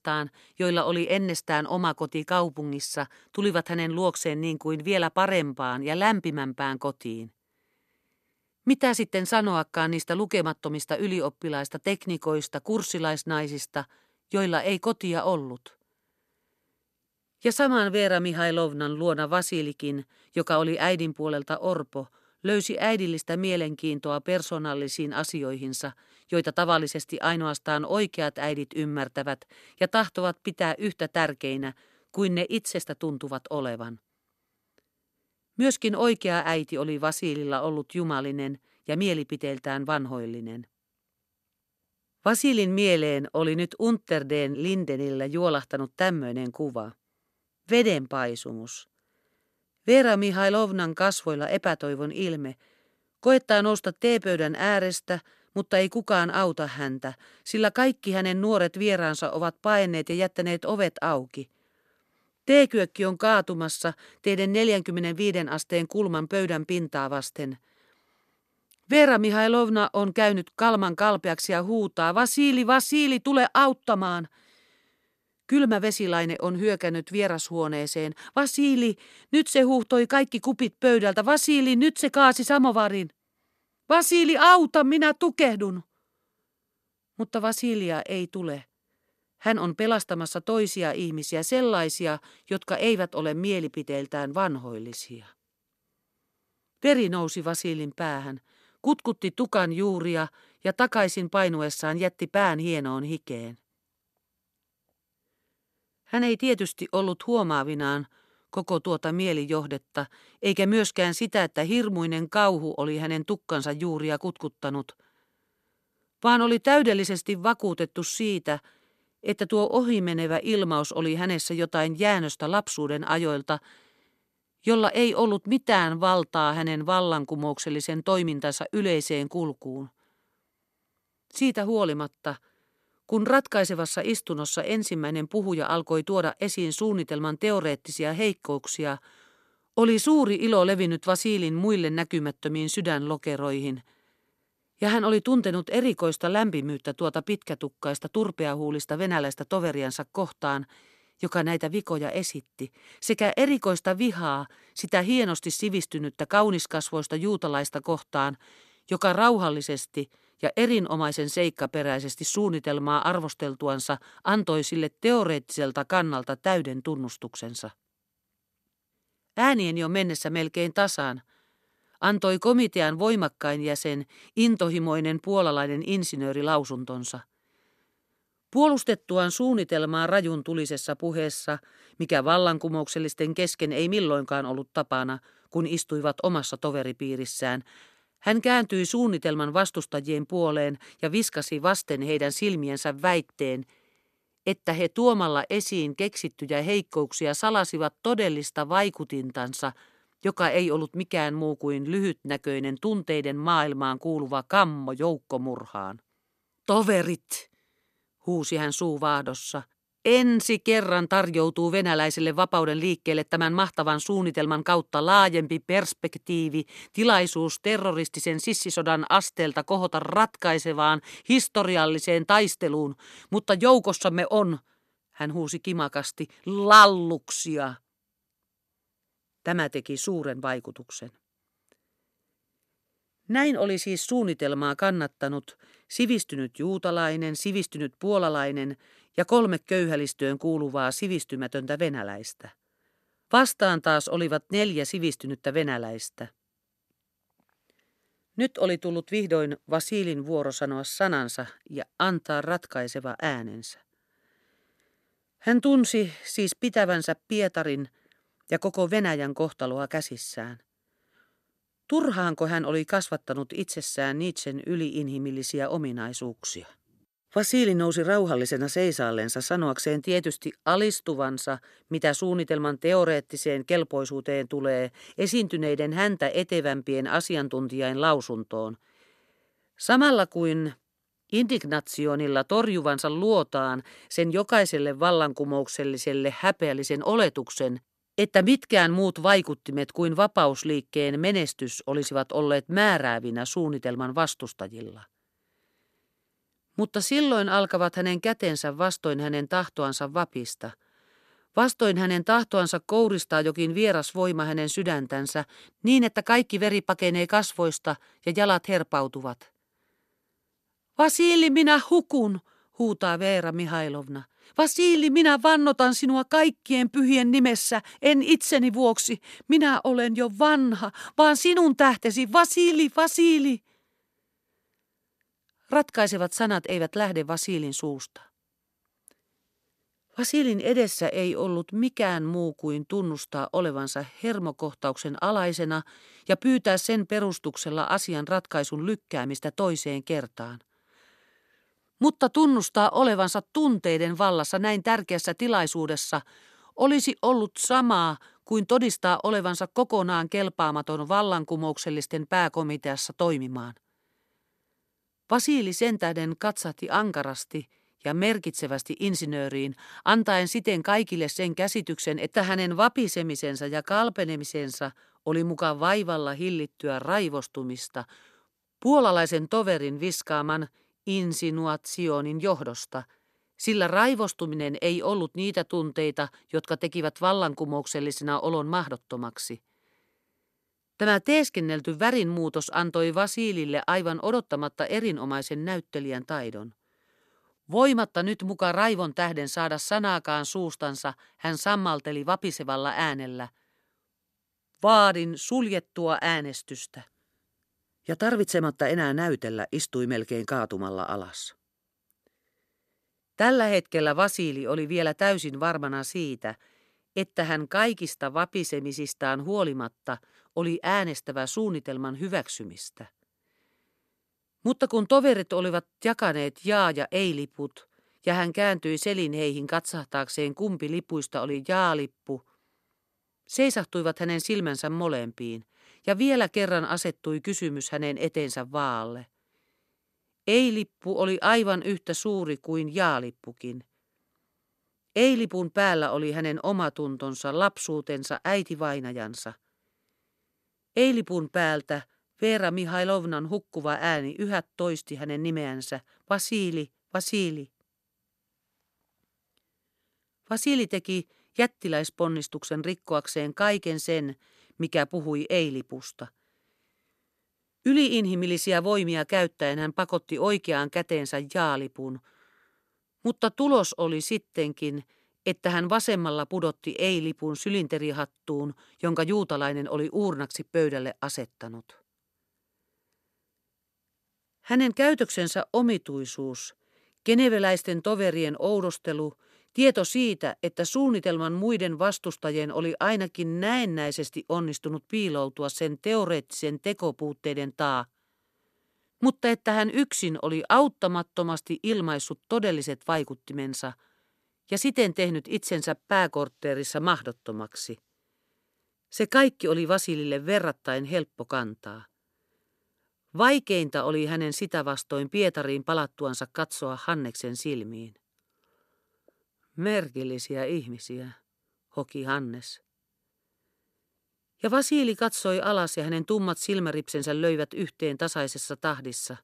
joilla oli ennestään oma koti kaupungissa, tulivat hänen luokseen niin kuin vielä parempaan ja lämpimämpään kotiin. Mitä sitten sanoakaan niistä lukemattomista ylioppilaista, teknikoista, kurssilaisnaisista, joilla ei kotia ollut? Ja samaan Veera Mihailovnan luona Vasilikin, joka oli äidin puolelta orpo, löysi äidillistä mielenkiintoa persoonallisiin asioihinsa, joita tavallisesti ainoastaan oikeat äidit ymmärtävät ja tahtovat pitää yhtä tärkeinä kuin ne itsestä tuntuvat olevan. Myöskin oikea äiti oli Vasililla ollut jumalinen ja mielipiteiltään vanhoillinen. Vasilin mieleen oli nyt Unterden Lindenillä juolahtanut tämmöinen kuva. Vedenpaisumus. Vera Mihailovnan kasvoilla epätoivon ilme. Koettaa nousta teepöydän äärestä, mutta ei kukaan auta häntä, sillä kaikki hänen nuoret vieraansa ovat paenneet ja jättäneet ovet auki. Teekyökki on kaatumassa teidän 45 asteen kulman pöydän pintaa vasten. Vera Mihailovna on käynyt kalman kalpeaksi ja huutaa, Vasiili, Vasiili, tule auttamaan! kylmä vesilaine on hyökännyt vierashuoneeseen. Vasiili, nyt se huhtoi kaikki kupit pöydältä. Vasiili, nyt se kaasi samovarin. Vasiili, auta, minä tukehdun. Mutta Vasilia ei tule. Hän on pelastamassa toisia ihmisiä sellaisia, jotka eivät ole mielipiteiltään vanhoillisia. Veri nousi Vasilin päähän, kutkutti tukan juuria ja takaisin painuessaan jätti pään hienoon hikeen. Hän ei tietysti ollut huomaavinaan koko tuota mielijohdetta, eikä myöskään sitä, että hirmuinen kauhu oli hänen tukkansa juuria kutkuttanut, vaan oli täydellisesti vakuutettu siitä, että tuo ohimenevä ilmaus oli hänessä jotain jäännöstä lapsuuden ajoilta, jolla ei ollut mitään valtaa hänen vallankumouksellisen toimintansa yleiseen kulkuun. Siitä huolimatta, kun ratkaisevassa istunnossa ensimmäinen puhuja alkoi tuoda esiin suunnitelman teoreettisia heikkouksia, oli suuri ilo levinnyt Vasiilin muille näkymättömiin sydänlokeroihin, ja hän oli tuntenut erikoista lämpimyyttä tuota pitkätukkaista turpeahuulista venäläistä toveriansa kohtaan, joka näitä vikoja esitti, sekä erikoista vihaa sitä hienosti sivistynyttä kauniskasvoista juutalaista kohtaan, joka rauhallisesti ja erinomaisen seikkaperäisesti suunnitelmaa arvosteltuansa, antoi sille teoreettiselta kannalta täyden tunnustuksensa. Äänien jo mennessä melkein tasaan, antoi komitean voimakkain jäsen, intohimoinen puolalainen insinööri lausuntonsa. Puolustettuaan suunnitelmaa rajun tulisessa puheessa, mikä vallankumouksellisten kesken ei milloinkaan ollut tapana, kun istuivat omassa toveripiirissään, hän kääntyi suunnitelman vastustajien puoleen ja viskasi vasten heidän silmiensä väitteen, että he tuomalla esiin keksittyjä heikkouksia salasivat todellista vaikutintansa, joka ei ollut mikään muu kuin lyhytnäköinen tunteiden maailmaan kuuluva kammo joukkomurhaan. Toverit, huusi hän suuvaadossa, Ensi kerran tarjoutuu venäläiselle vapauden liikkeelle tämän mahtavan suunnitelman kautta laajempi perspektiivi tilaisuus terroristisen sissisodan asteelta kohota ratkaisevaan historialliseen taisteluun mutta joukossamme on hän huusi kimakasti lalluksia tämä teki suuren vaikutuksen näin oli siis suunnitelmaa kannattanut sivistynyt juutalainen, sivistynyt puolalainen ja kolme köyhällistöön kuuluvaa sivistymätöntä venäläistä. Vastaan taas olivat neljä sivistynyttä venäläistä. Nyt oli tullut vihdoin Vasilin vuoro sanoa sanansa ja antaa ratkaiseva äänensä. Hän tunsi siis pitävänsä Pietarin ja koko Venäjän kohtaloa käsissään. Turhaanko hän oli kasvattanut itsessään Nietzsen yliinhimillisiä ominaisuuksia? Vasiili nousi rauhallisena seisaallensa sanoakseen tietysti alistuvansa, mitä suunnitelman teoreettiseen kelpoisuuteen tulee esiintyneiden häntä etevämpien asiantuntijain lausuntoon. Samalla kuin indignationilla torjuvansa luotaan sen jokaiselle vallankumoukselliselle häpeällisen oletuksen, että mitkään muut vaikuttimet kuin vapausliikkeen menestys olisivat olleet määräävinä suunnitelman vastustajilla. Mutta silloin alkavat hänen kätensä vastoin hänen tahtoansa vapista. Vastoin hänen tahtoansa kouristaa jokin vieras voima hänen sydäntänsä niin, että kaikki veri pakenee kasvoista ja jalat herpautuvat. Vasiili, minä hukun! huutaa Veera Mihailovna Vasiili minä vannotan sinua kaikkien pyhien nimessä en itseni vuoksi minä olen jo vanha vaan sinun tähtesi Vasiili Vasiili Ratkaisevat sanat eivät lähde Vasiilin suusta Vasiilin edessä ei ollut mikään muu kuin tunnustaa olevansa hermokohtauksen alaisena ja pyytää sen perustuksella asian ratkaisun lykkäämistä toiseen kertaan mutta tunnustaa olevansa tunteiden vallassa näin tärkeässä tilaisuudessa olisi ollut samaa kuin todistaa olevansa kokonaan kelpaamaton vallankumouksellisten pääkomiteassa toimimaan. Vasiili tähden katsahti ankarasti ja merkitsevästi insinööriin, antaen siten kaikille sen käsityksen, että hänen vapisemisensa ja kalpenemisensa oli muka vaivalla hillittyä raivostumista, puolalaisen toverin viskaaman insinuaationin johdosta, sillä raivostuminen ei ollut niitä tunteita, jotka tekivät vallankumouksellisena olon mahdottomaksi. Tämä teeskennelty värinmuutos antoi Vasiilille aivan odottamatta erinomaisen näyttelijän taidon. Voimatta nyt muka raivon tähden saada sanaakaan suustansa, hän sammalteli vapisevalla äänellä. Vaadin suljettua äänestystä. Ja tarvitsematta enää näytellä, istui melkein kaatumalla alas. Tällä hetkellä Vasiili oli vielä täysin varmana siitä, että hän kaikista vapisemisistaan huolimatta oli äänestävä suunnitelman hyväksymistä. Mutta kun toverit olivat jakaneet jaa- ja ei-liput, ja hän kääntyi selin heihin katsahtaakseen, kumpi lipuista oli jaalippu, seisahtuivat hänen silmänsä molempiin, ja vielä kerran asettui kysymys hänen eteensä vaalle. ei oli aivan yhtä suuri kuin jaalippukin. ei päällä oli hänen omatuntonsa, lapsuutensa, äitivainajansa. Ei-lipun päältä Veera Mihailovnan hukkuva ääni yhä toisti hänen nimeänsä, Vasiili, Vasiili. Vasiili teki Jättiläisponnistuksen rikkoakseen kaiken sen mikä puhui eilipusta yliinhimillisiä voimia käyttäen hän pakotti oikeaan käteensä jaalipun mutta tulos oli sittenkin että hän vasemmalla pudotti eilipun sylinterihattuun jonka juutalainen oli uurnaksi pöydälle asettanut Hänen käytöksensä omituisuus Geneveläisten toverien oudostelu Tieto siitä, että suunnitelman muiden vastustajien oli ainakin näennäisesti onnistunut piiloutua sen teoreettisen tekopuutteiden taa, mutta että hän yksin oli auttamattomasti ilmaissut todelliset vaikuttimensa ja siten tehnyt itsensä pääkortteerissa mahdottomaksi. Se kaikki oli Vasilille verrattain helppo kantaa. Vaikeinta oli hänen sitä vastoin Pietariin palattuansa katsoa Hanneksen silmiin. Merkillisiä ihmisiä, hoki Hannes. Ja Vasiili katsoi alas ja hänen tummat silmäripsensä löivät yhteen tasaisessa tahdissa.